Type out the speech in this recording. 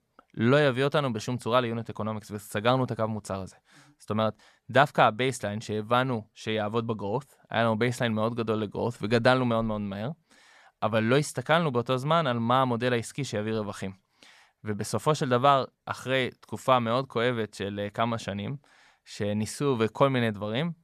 לא יביא אותנו בשום צורה ל-Unit Economics וסגרנו את הקו מוצר הזה. Mm-hmm. זאת אומרת, דווקא הבייסליין שהבנו שיעבוד בגרות, היה לנו בייסליין מאוד גדול לגרות וגדלנו מאוד מאוד מהר, אבל לא הסתכלנו באותו זמן על מה המודל העסקי שיביא רווחים. ובסופו של דבר, אחרי תקופה מאוד כואבת של כמה שנים, שניסו וכל מיני דברים,